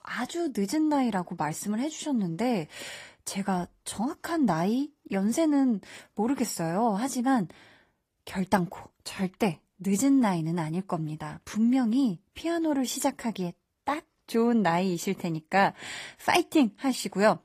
아주 늦은 나이라고 말씀을 해 주셨는데, 제가 정확한 나이, 연세는 모르겠어요. 하지만, 결단코, 절대. 늦은 나이는 아닐 겁니다. 분명히 피아노를 시작하기에 딱 좋은 나이이실 테니까 파이팅 하시고요.